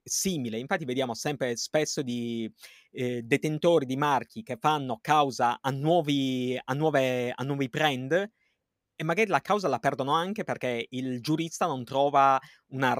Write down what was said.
simile. Infatti, vediamo sempre spesso di eh, detentori di marchi che fanno causa a nuovi a, nuove, a nuovi brand. E magari la causa la perdono anche perché il giurista non trova una